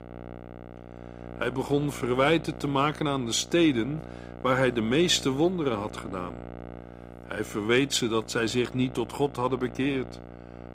Hij begon verwijten te maken aan de steden waar hij de meeste wonderen had gedaan. Hij verweet ze dat zij zich niet tot God hadden bekeerd.